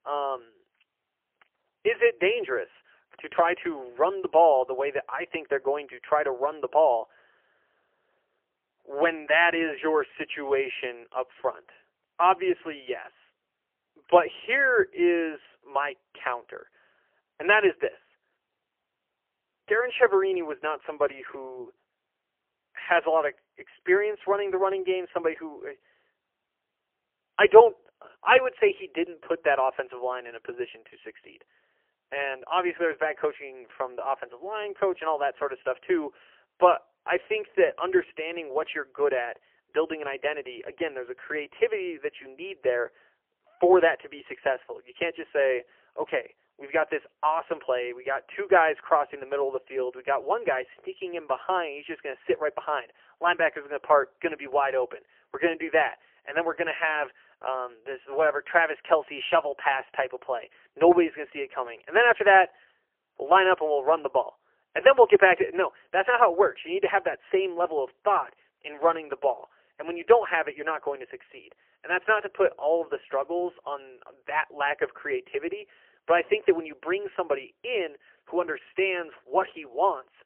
Um, is it dangerous to try to run the ball the way that I think they're going to try to run the ball when that is your situation up front? Obviously, yes but here is my counter and that is this darren cheverini was not somebody who has a lot of experience running the running game somebody who i don't i would say he didn't put that offensive line in a position to succeed and obviously there's bad coaching from the offensive line coach and all that sort of stuff too but i think that understanding what you're good at building an identity again there's a creativity that you need there for that to be successful, you can't just say, "Okay, we've got this awesome play. We got two guys crossing the middle of the field. We got one guy sneaking in behind. He's just gonna sit right behind. Linebacker's are gonna part, gonna be wide open. We're gonna do that, and then we're gonna have um, this whatever Travis Kelsey shovel pass type of play. Nobody's gonna see it coming. And then after that, we'll line up and we'll run the ball. And then we'll get back to no. That's not how it works. You need to have that same level of thought in running the ball. And when you don't have it, you're not going to succeed." And that's not to put all of the struggles on that lack of creativity but i think that when you bring somebody in who understands what he wants